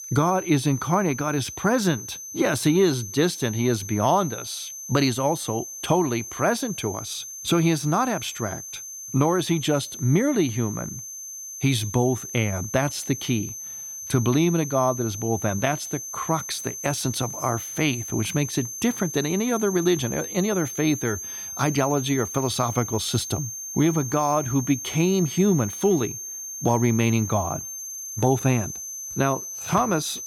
God is incarnate, God is present. Yes, He is distant, He is beyond us, but He's also totally present to us. So He is not abstract, nor is He just merely human. He's both and. That's the key. To believe in a God that is both and. That's the crux, the essence of our faith, which makes it different than any other religion, any other faith or ideology or philosophical system. We have a God who became human fully while remaining God. Both and. Now, Thomas,